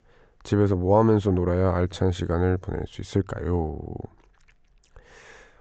집에서 뭐 하면서 놀아야 알찬 시간을 보낼 수 있을까요?